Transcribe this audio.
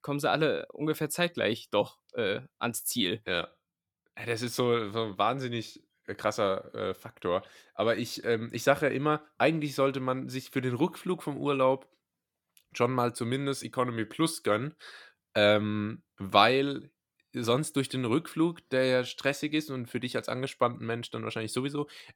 kommen sie alle ungefähr zeitgleich doch äh, ans Ziel. Ja, das ist so, so ein wahnsinnig krasser äh, Faktor. Aber ich, ähm, ich sage ja immer, eigentlich sollte man sich für den Rückflug vom Urlaub schon mal zumindest Economy Plus gönnen, ähm, weil sonst durch den Rückflug, der ja stressig ist und für dich als angespannten Mensch dann wahrscheinlich sowieso,